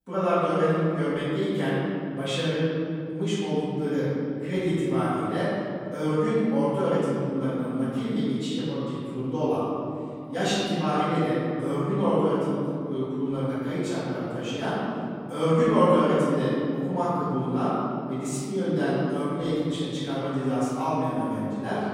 Buralarda öğrenim görmekteyken başarmış oldukları kredi itibariyle örgün orta öğretim kurumlarına nakil ve geçiş yapabilecek durumda olan... ...yaş itibariyle de örgün orta öğretim kurumlarına kayıt şartlarını taşıyan... Örgün orta öğretimde okuma hakkı bulunan ve disiplin yönden örgün eğitim dışına çıkarma cezası almayan öğrenciler